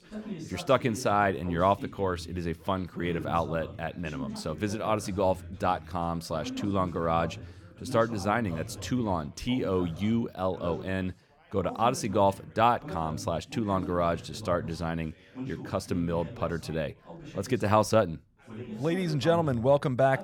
If you're stuck inside and you're off the course, it is a fun creative outlet at minimum. So visit OdysseyGolf.com slash tulon garage to start designing. That's tulon T-O-U-L-O-N. T-O-L-O-N. Go to OdysseyGolf.com slash tulon garage to start designing your custom milled putter today let's get to Hal Sutton ladies and gentlemen welcome back